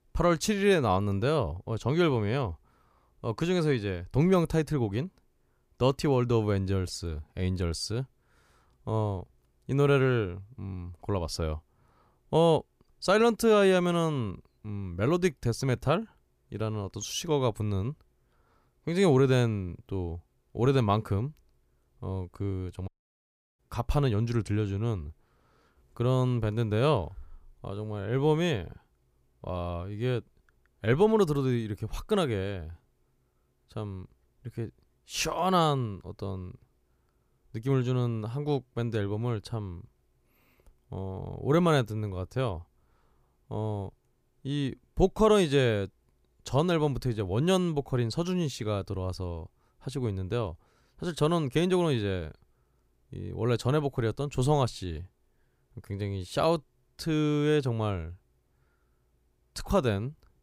8월 7일에 나왔는데요 어, 정규 앨범이에요 어, 그 중에서 이제 동명 타이틀곡인 《Dirty World of Angels》, 이엔스 어, 이 노래를 음, 골라봤어요. 어,《Silent Eye》하면은 멜로딕 음, 데스메탈이라는 어떤 수식어가 붙는 굉장히 오래된 또 오래된 만큼 어, 그 정말 가파는 연주를 들려주는 그런 밴드인데요. 아, 정말 앨범이 와 이게 앨범으로 들어도 이렇게 화끈하게 참 이렇게 시원한 어떤 느낌을 주는 한국 밴드 앨범을 참어 오랜만에 듣는 거 같아요. 어이 보컬은 이제 전 앨범부터 이제 원년 보컬인 서준희 씨가 들어와서 하시고 있는데요. 사실 저는 개인적으로 이제 이 원래 전에 보컬이었던 조성아 씨 굉장히 샤우트에 정말 특화된